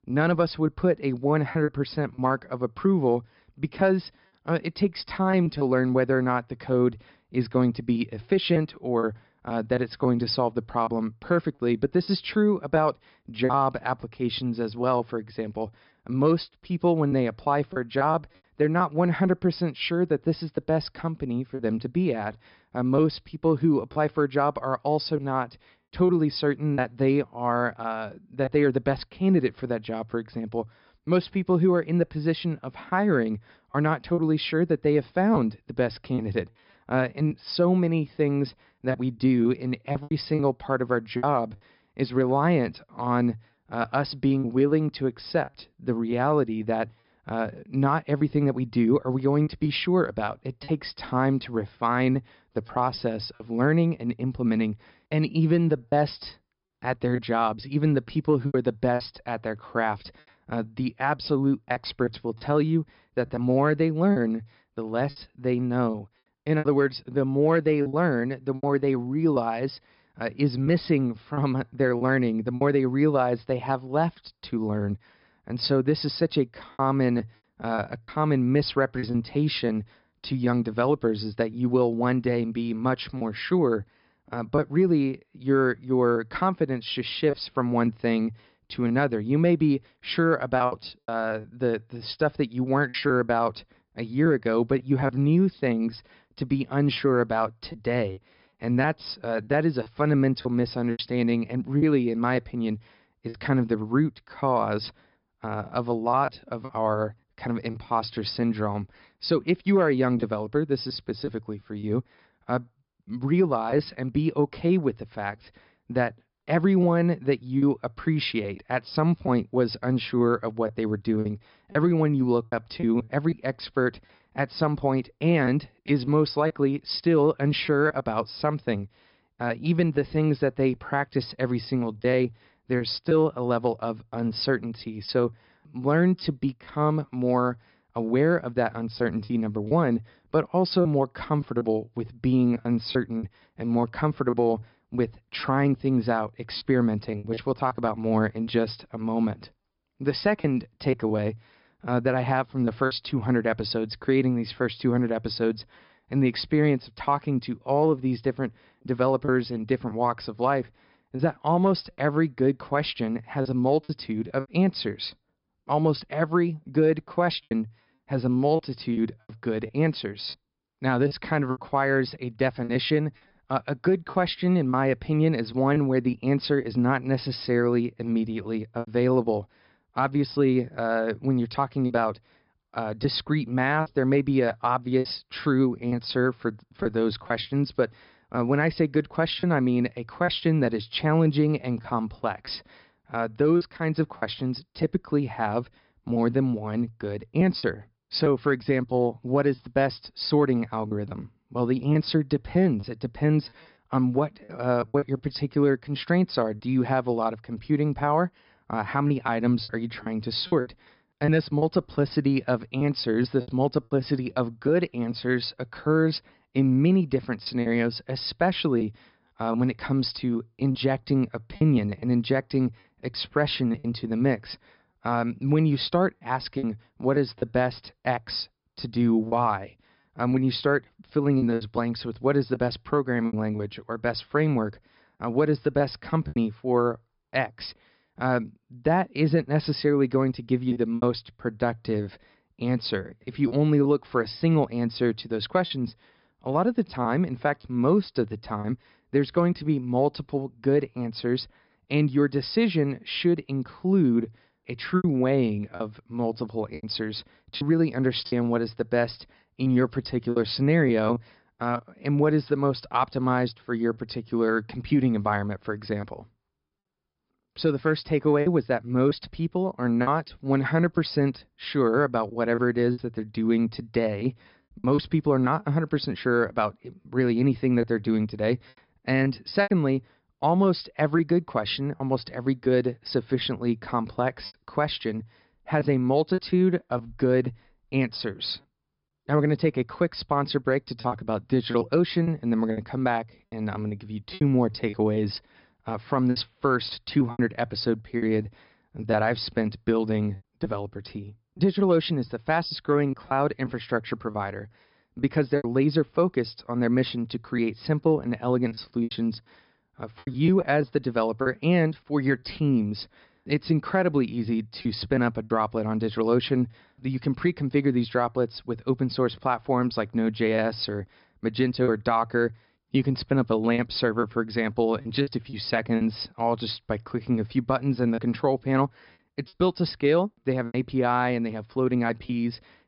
none of us would put a one hundred percent mark of approval because uh, it takes time to learn whether or not the code is going to be efficient or. Uh, that it's going to solve the problem perfectly, but this is true about job applications as well. For example, most people, when they apply for a job, they're not one hundred percent sure that this is the best company for them to be at. Uh, most people who apply for a job are also not totally certain that they are uh, that they are the best candidate for that job. For example, most people who are in the position of hiring are not totally sure that they have found the best candidate. Uh, and so many things that we do in every single part of our job is reliant on uh, us being willing to accept the reality that uh, not everything that we do are we going to be sure about. It takes time to refine the process of learning and implementing. And even the best at their jobs, even the people who are the best at their craft, uh, the absolute experts will tell you that the more they learn, the less they know. In other words, the more they learn, the more they realize uh, is missing from their learning, the more they realize they have left to learn. and so this is such a common uh, a common misrepresentation to young developers is that you will one day be much more sure uh, but really your your confidence just shifts from one thing to another. You may be sure about uh, the the stuff that you weren't sure about a year ago, but you have new things. To be unsure about today, and that's uh, that is a fundamental misunderstanding, and really, in my opinion, is kind of the root cause uh, of a lot of our kind of imposter syndrome. So, if you are a young developer, this is specifically for you. Uh, realize and be okay with the fact that everyone that you appreciate at some point was unsure of what they were doing. Everyone you look up to, every expert. At some point, and is most likely still unsure about something. Uh, even the things that they practice every single day, there's still a level of uncertainty. So, learn to become more aware of that uncertainty, number one, but also more comfortable with being uncertain and more comfortable with trying things out, experimenting, which we'll talk about more in just a moment. The second takeaway. Uh, that I have from the first 200 episodes, creating these first 200 episodes, and the experience of talking to all of these different developers and different walks of life is that almost every good question has a multitude of answers. Almost every good question has a multitude of good answers. Now, this kind of requires a definition. Uh, a good question, in my opinion, is one where the answer is not necessarily immediately available. Obviously, uh, when you're talking about uh, discrete math, there may be an obvious true answer for, for those questions. But uh, when I say good question, I mean a question that is challenging and complex. Uh, those kinds of questions typically have more than one good answer. So, for example, what is the best sorting algorithm? Well, the answer depends, it depends on what, uh, what your particular constraints are. Do you have a lot of computing power? Uh, how many items are you trying to sort? And this multiplicity of answers, this multiplicity of good answers, occurs in many different scenarios, especially uh, when it comes to injecting opinion and injecting expression into the mix. Um, when you start asking, what is the best X to do Y? Um, when you start filling in those blanks with, what is the best programming language or best framework? Uh, what is the best company for X? Uh, that isn't necessarily going to give you the most productive answer. If you only look for a single answer to those questions, a lot of the time, in fact, most of the time, there's going to be multiple good answers. And your decision should include a true weighing of multiple answers to really understand what is the best in your particular scenario uh, and what is the most optimized for your particular computing environment, for example. So, the first takeaway was that most people are not 100% sure about whatever it is that they're doing today. Most people are not 100% sure about really anything that they're doing today. And secondly, almost every good question, almost every good sufficiently complex question has a multitude of good answers. Now, we're going to take a quick sponsor break to talk about DigitalOcean, and then we're going to come back and I'm going to give you two more takeaways. Uh, from this first 200 episode period that I've spent building Developer T, DigitalOcean is the fastest growing cloud infrastructure provider because they're laser focused on their mission to create simple and elegant solutions uh, for you as the developer and for your teams. It's incredibly easy to spin up a droplet on DigitalOcean. You can pre configure these droplets with open source platforms like Node.js or Magento or Docker. You can spin up a lamp server, for example, in just a few seconds, all just by clicking a few buttons in the control panel. It's built to scale, they have an API and they have floating ips